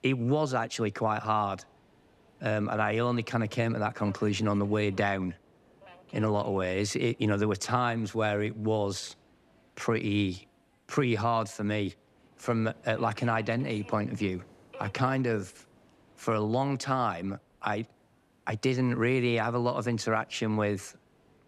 it was actually quite hard. Um, and I only kind of came to that conclusion on the way down in a lot of ways. It, you know, there were times where it was pretty, pretty hard for me from uh, like an identity point of view. I kind of, for a long time, I, I didn't really have a lot of interaction with